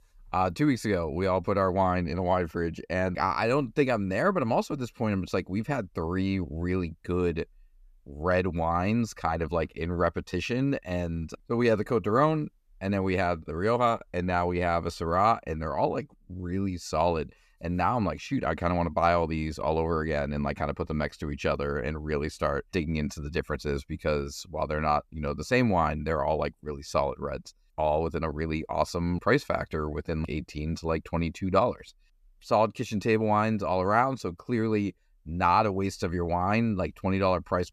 Uh, two weeks ago, we all put our wine in a wine fridge and I don't think I'm there, but I'm also at this point. I'm just like, we've had three really good red wines kind of like in repetition. And so we have the Cote and then we have the Rioja and now we have a Syrah and they're all like really solid and now I'm like, shoot! I kind of want to buy all these all over again, and like kind of put them next to each other, and really start digging into the differences. Because while they're not, you know, the same wine, they're all like really solid reds, all within a really awesome price factor, within like eighteen to like twenty two dollars. Solid kitchen table wines all around. So clearly not a waste of your wine. Like twenty dollar price